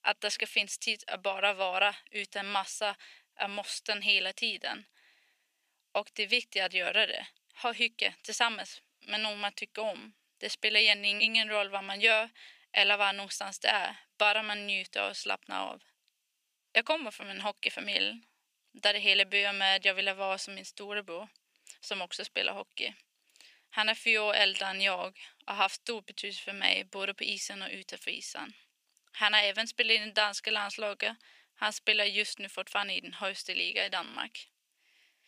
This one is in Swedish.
att det ska finnas tid att bara vara utan massa av måsten hela tiden. Och det är viktigt att göra det. Ha hygge tillsammans med någon man tycker om. Det spelar ingen roll vad man gör eller var någonstans det är, bara man njuter och slappnar av. Jag kommer från en hockeyfamilj där det hela började med att jag vill vara som min storebror, som också spelar hockey. Han är fyra år äldre än jag och har haft stor betydelse för mig både på isen och utanför isen. Han har även spelat i den danska landslaget. Han spelar just nu fortfarande i den högsta liga i Danmark.